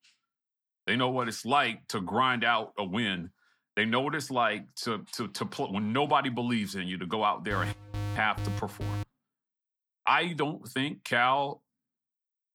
They know what it's like to grind out a win. They know what it's like to, to, to put when nobody believes in you to go out there and have to perform. I don't think Cal,